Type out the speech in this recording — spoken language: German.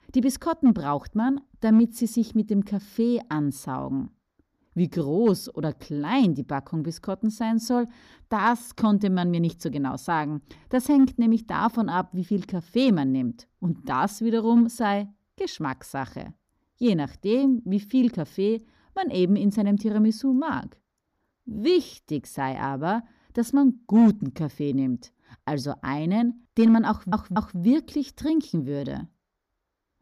Die Biskotten braucht man, damit sie sich mit dem Kaffee ansaugen. Wie groß oder klein die Packung Biskotten sein soll, das konnte man mir nicht so genau sagen. Das hängt nämlich davon ab, wie viel Kaffee man nimmt. Und das wiederum sei Geschmackssache. Je nachdem, wie viel Kaffee man eben in seinem Tiramisu mag. Wichtig sei aber, dass man guten Kaffee nimmt. Also einen, den man auch wirklich trinken würde.